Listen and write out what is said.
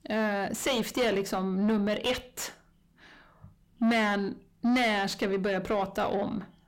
Uh, safety är liksom nummer ett. Men när ska vi börja prata om